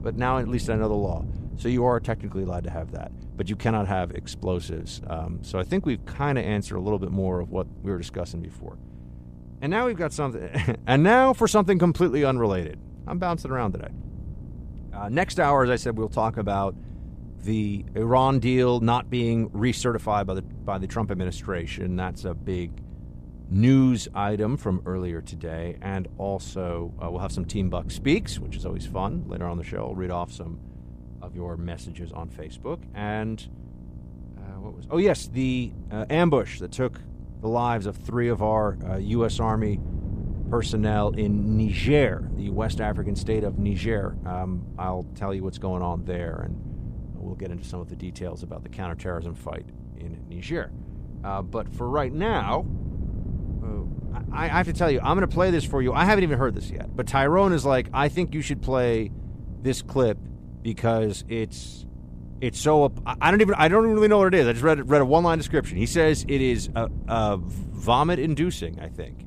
But now at least I know the law. So you are technically allowed to have that. But you cannot have explosives. Um so I think we've kind of answered a little bit more of what we were discussing before. And now we've got something and now for something completely unrelated. I'm bouncing around today. Uh next hour, as I said, we'll talk about the Iran deal not being recertified by the by the Trump administration—that's a big news item from earlier today. And also, uh, we'll have some Team Buck speaks, which is always fun. Later on the show, I'll read off some of your messages on Facebook. And uh, what was? Oh yes, the uh, ambush that took the lives of three of our uh, U.S. Army personnel in Niger, the West African state of Niger. Um, I'll tell you what's going on there. And We'll get into some of the details about the counterterrorism fight in Niger, uh, but for right now, uh, I, I have to tell you, I'm going to play this for you. I haven't even heard this yet, but Tyrone is like, I think you should play this clip because it's it's so. I, I don't even I don't even really know what it is. I just read read a one line description. He says it is a, a vomit inducing. I think,